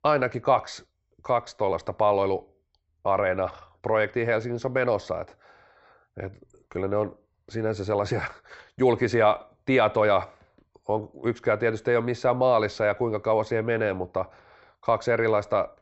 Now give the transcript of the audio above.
ainakin kaksi, kaksi tuollaista palloiluareena projektia Helsingissä on menossa, että, että kyllä ne on sinänsä sellaisia julkisia tietoja, on yksikään tietysti ei ole missään maalissa ja kuinka kauan siihen menee, mutta kaksi erilaista